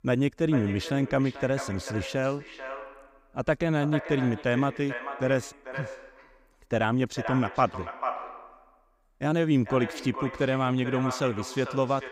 nad některými myšlenkami, které jsem slyšel a také nad některými tématy, které, která mě přitom napadly. Já nevím, kolik vtipů, které vám někdo musel vysvětlovat,